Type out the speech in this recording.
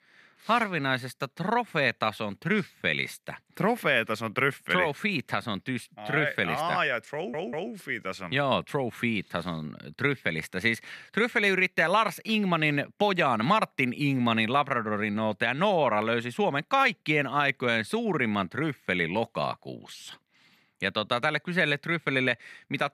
harvinaisesta trofeetason tryffelistä. Trofeetason tryffeli? Trofeetason tryffelistä. trofeetason. Joo, trofeetason tryffelistä. Siis tryffeliyrittäjä Lars Ingmanin pojan Martin Ingmanin Labradorin noutaja Noora löysi Suomen kaikkien aikojen suurimman tryffelin lokakuussa. Ja tota, tälle kyseelle tryffelille